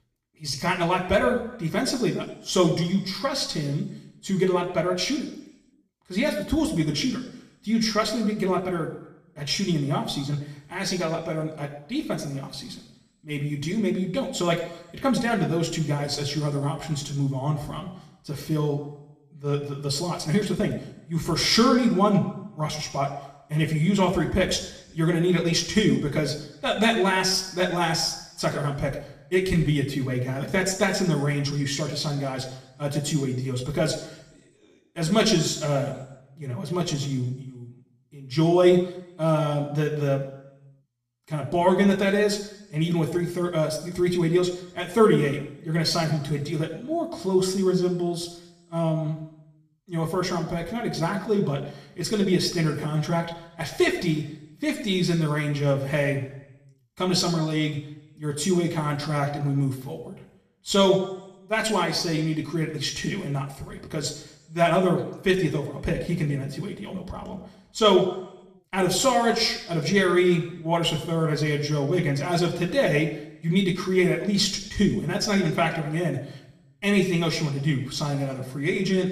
He's gotten a lot better defensively though. So, do you trust him to get a lot better at shooting? Because he has the tools to be a good shooter. Do you trust him to get a lot better at shooting in the offseason as he got a lot better at defense in the offseason? Maybe you do, maybe you don't. So like it comes down to those two guys as your other options to move on from to fill the, the the slots. Now here's the thing: you for sure need one roster spot. And if you use all three picks, you're gonna need at least two because that that last, that last second round pick, it can be a two-way guy. Like that's that's in the range where you start to sign guys uh, to two-way deals. Because as much as uh you know as much as you you enjoy uh, the the kind of bargain that that is and even with three thir- uh, 332 deals at 38 you're going to sign him to a deal that more closely resembles um you know a first round pick not exactly but it's going to be a standard contract at 50 50s in the range of hey come to summer league you're a two-way contract and we move forward so that's why i say you need to create at least 2 and not 3 because that other 50th overall pick he can be in a two-way deal no problem. So out of Sarich, out of GRE, Waters the Third, Isaiah Joe Wiggins, as of today, you need to create at least 2 and that's not even factoring in anything else you want to do, signing another free agent,